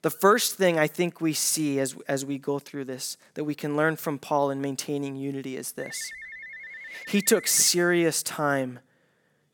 The first thing I think we see as, as we go through this that we can learn from Paul in maintaining unity is this. He took serious time